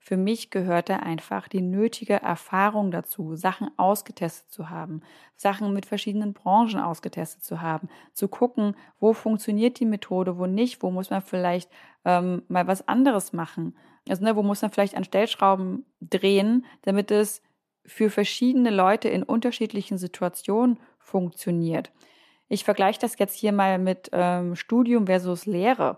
Für mich gehört da einfach die nötige Erfahrung dazu, Sachen ausgetestet zu haben, Sachen mit verschiedenen Branchen ausgetestet zu haben, zu gucken, wo funktioniert die Methode, wo nicht, wo muss man vielleicht ähm, mal was anderes machen. Also, ne, wo muss man vielleicht an Stellschrauben drehen, damit es für verschiedene Leute in unterschiedlichen Situationen funktioniert. Ich vergleiche das jetzt hier mal mit ähm, Studium versus Lehre.